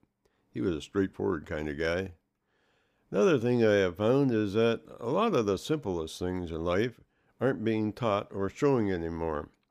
He was a straightforward kind of guy. Another thing I have found is that a lot of the simplest things in life aren't being taught or showing anymore.